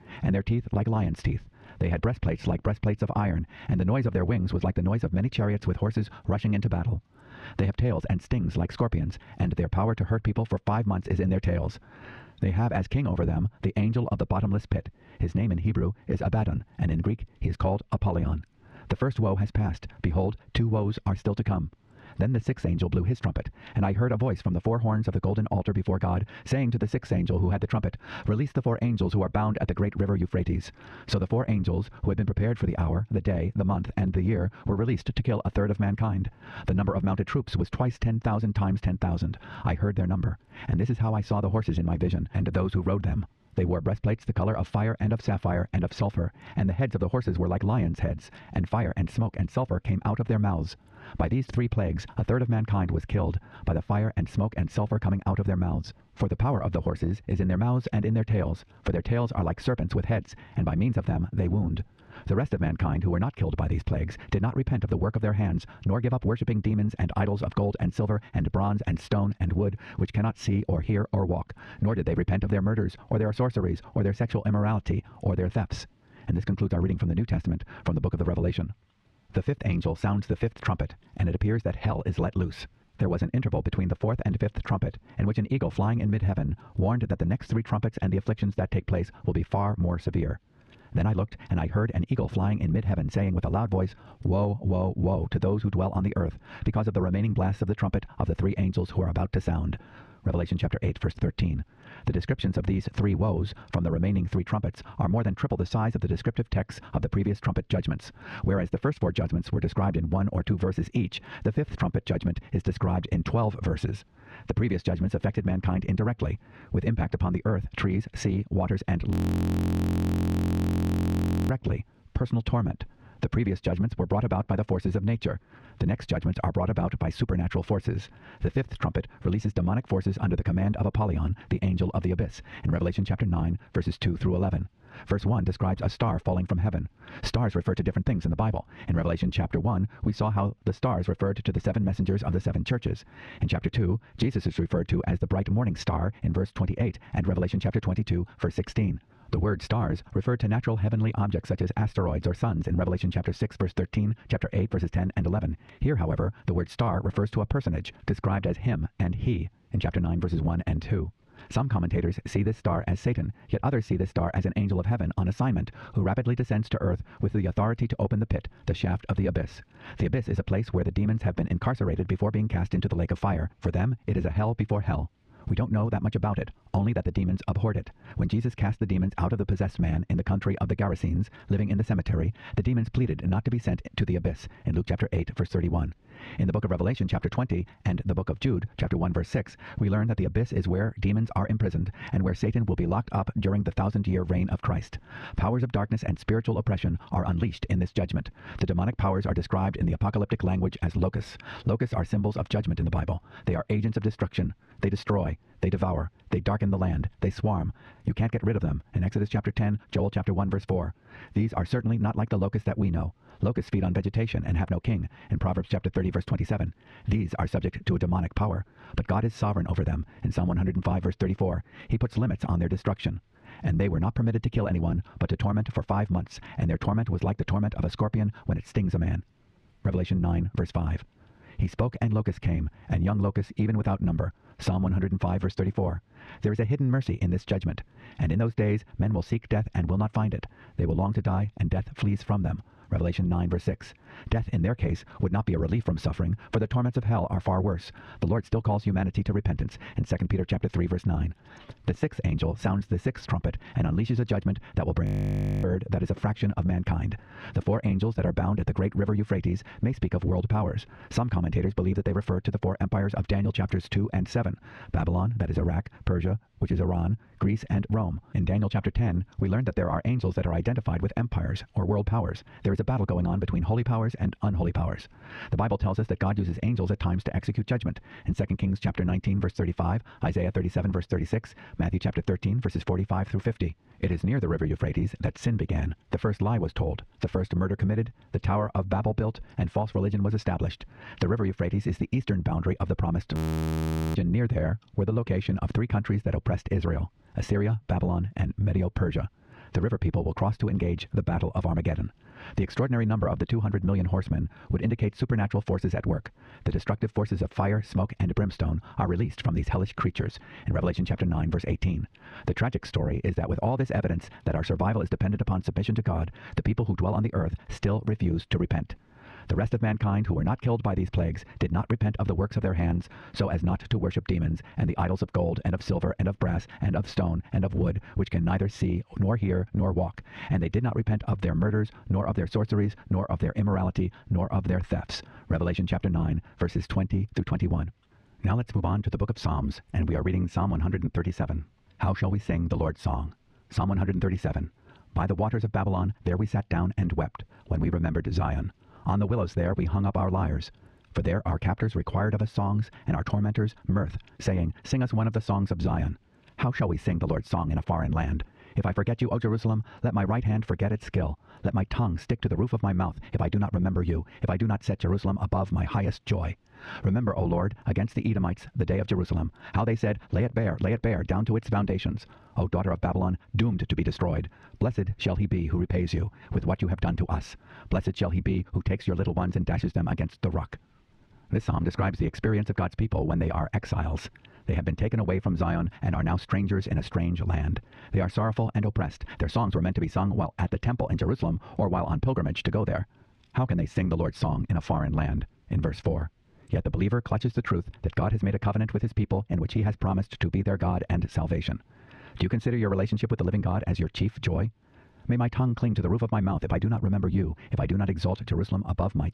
and their teeth like lions' teeth; they had breastplates like breastplates of iron, and the noise of their wings was like the noise of many chariots with horses rushing into battle. They have tails and stings like scorpions, and their power to hurt people for five months is in their tails. They have as king over them the angel of the bottomless pit. His name in Hebrew is Abaddon, and in Greek he is called Apollyon. The first woe has passed. Behold, two woes are still to come. Then the sixth angel blew his trumpet. And I heard a voice from the four horns of the golden altar before God, saying to the sixth angel who had the trumpet, "Release the four angels who are bound at the great river Euphrates." So the four angels, who had been prepared for the hour, the day, the month, and the year, were released to kill a third of mankind. The number of mounted troops was twice ten thousand times ten thousand. I heard their number. And this is how I saw the horses in my vision, and those who rode them. They wore breastplates the colour of fire and of sapphire and of sulphur, and the heads of the horses were like lions' heads, and fire and smoke and sulphur came out of their mouths. By these three plagues a third of mankind was killed, by the fire and smoke and sulphur coming out of their mouths; for the power of the horses is in their mouths and in their tails, for their tails are like serpents with heads, and by means of them they wound. The rest of mankind, who were not killed by these plagues, did not repent of the work of their hands, nor give up worshipping demons and idols of gold and silver and bronze and stone and wood which cannot see or hear or walk, nor did they repent of their murders or their sorceries or their sexual immorality or their thefts." And this concludes our reading from the New Testament from the book of the Revelation. The fifth angel sounds the fifth trumpet. And it appears that hell is let loose. There was an interval between the fourth and fifth trumpet, in which an eagle flying in mid heaven warned that the next three trumpets and the afflictions that take place will be far more severe. Then I looked, and I heard an eagle flying in mid heaven saying with a loud voice Woe, woe, woe to those who dwell on the earth, because of the remaining blasts of the trumpet of the three angels who are about to sound. Revelation chapter 8, verse thirteen. The descriptions of these three woes from the remaining three trumpets are more than triple the size of the descriptive texts of the previous trumpet judgments. Whereas the first four judgments were described in one or two verses each, the fifth trumpet judgment is described in twelve verses. The previous judgments affected mankind indirectly, with impact upon the earth, trees, sea, waters, and directly personal torment the previous judgments were brought about by the forces of nature the next judgments are brought about by supernatural forces the fifth trumpet releases demonic forces under the command of Apollyon the angel of the abyss in revelation chapter 9 verses 2 through 11 verse 1 describes a star falling from heaven stars refer to different things in the bible in revelation chapter one we saw how the stars referred to the seven messengers of the seven churches in chapter two jesus is referred to as the bright morning star in verse twenty eight and revelation chapter twenty two verse sixteen the word stars referred to natural heavenly objects such as asteroids or suns in revelation chapter six verse thirteen chapter eight verses ten and eleven here however the word star refers to a personage Described as him and he in chapter 9, verses 1 and 2. Some commentators see this star as Satan, yet others see this star as an angel of heaven on assignment who rapidly descends to earth with the authority to open the pit, the shaft of the abyss. The abyss is a place where the demons have been incarcerated before being cast into the lake of fire. For them, it is a hell before hell. We don't know that much about it, only that the demons abhorred it. When Jesus cast the demons out of the possessed man in the country of the Gerasenes, living in the cemetery, the demons pleaded not to be sent to the abyss. In Luke chapter 8, verse 31, in the book of Revelation chapter 20, and the book of Jude chapter 1, verse 6, we learn that the abyss is where demons are imprisoned and where Satan will be locked up during the thousand-year reign of Christ. Powers of darkness and spiritual oppression are unleashed in this judgment. The demonic powers are described in the apocalyptic language as locusts. Locusts are symbols of judgment in the Bible. They are agents of destruction. They destroy. They devour. They darken the land. They swarm. You can't get rid of them. In Exodus chapter 10, Joel chapter 1, verse 4. These are certainly not like the locusts that we know. Locusts feed on vegetation and have no king. In Proverbs chapter thirty, verse twenty-seven, these are subject to a demonic power, but God is sovereign over them. In Psalm one hundred and five, verse thirty-four, He puts limits on their destruction, and they were not permitted to kill anyone, but to torment for five months, and their torment was like the torment of a scorpion when it stings a man. Revelation nine, verse five, He spoke, and locusts came, and young locusts, even without number psalm one hundred and five verse thirty four there is a hidden mercy in this judgment and in those days men will seek death and will not find it they will long to die and death flees from them revelation nine verse six death in their case would not be a relief from suffering for the torments of hell are far worse the lord still calls humanity to repentance in second peter chapter three verse nine the sixth angel sounds the sixth trumpet and unleashes a judgment that will bring third that is a fraction of mankind. The four angels that are bound at the great river Euphrates may speak of world powers. Some commentators believe that they refer to the four empires of Daniel chapters 2 and 7 Babylon, that is Iraq, Persia, which is Iran, Greece, and Rome. In Daniel chapter 10, we learn that there are angels that are identified with empires or world powers. There is a battle going on between holy powers and unholy powers. The Bible tells us that God uses angels at times to execute judgment. In 2 Kings chapter 19, verse 35, Isaiah 37, verse 36, Matthew chapter 13, verses 45 through 50, it is near the river Euphrates that sin began. The first lie was told, the first murder committed. The Tower of Babel built, and false religion was established. The River Euphrates is the eastern boundary of the Promised region near there were the location of three countries that oppressed Israel: Assyria, Babylon, and Media-Persia. The River people will cross to engage the Battle of Armageddon. The extraordinary number of the two hundred million horsemen would indicate supernatural forces at work. The destructive forces of fire smoke and brimstone are released from these hellish creatures in revelation chapter nine verse eighteen the tragic story is that with all this evidence that our survival is dependent upon submission to god the people who dwell on the earth still refuse to repent the rest of mankind who were not killed by these plagues did not repent of the works of their hands so as not to worship demons and the idols of gold and of silver and of brass and of stone and of wood which can neither see nor hear nor walk and they did not repent of their murders nor of their sorceries nor of their immorality nor of their thefts revelation chapter 9 verses 20 through 21 now let's move on to the book of psalms and we are reading psalm 137 how shall we sing the Lord's song?" Psalm 137 "By the waters of Babylon, there we sat down and wept, when we remembered Zion; on the willows there we hung up our lyres; for there our captors required of us songs, and our tormentors mirth, saying, "Sing us one of the songs of Zion." How shall we sing the Lord's song in a foreign land? "If I forget you, O Jerusalem, let my right hand forget its skill. Let my tongue stick to the roof of my mouth, if I do not remember you, if I do not set Jerusalem above my highest joy. Remember, O Lord, against the Edomites the day of Jerusalem, how they said, Lay it bare, lay it bare, down to its foundations. O daughter of Babylon, doomed to be destroyed, blessed shall he be who repays you with what you have done to us. Blessed shall he be who takes your little ones and dashes them against the rock. This psalm describes the experience of God's people when they are exiles. They have been taken away from Zion and are now strangers in a strange land. They are sorrowful and oppressed. Their songs were meant to be sung while at the Temple in Jerusalem or while on pilgrimage to go there. How can they sing the Lord's song in a foreign land? In verse 4 yet the believer clutches the truth that God has made a covenant with his people in which he has promised to be their God and salvation. Do you consider your relationship with the living God as your chief joy? May my tongue cling to the roof of my mouth if I do not remember you, if I do not exalt Jerusalem above my